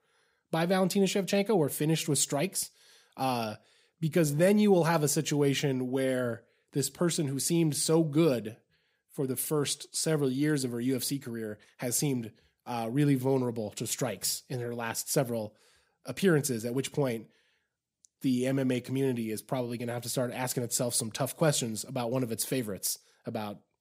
by Valentina Shevchenko or finished with strikes, uh, because then you will have a situation where this person who seemed so good for the first several years of her UFC career has seemed uh, really vulnerable to strikes in her last several appearances, at which point the MMA community is probably going to have to start asking itself some tough questions about one of its favorites about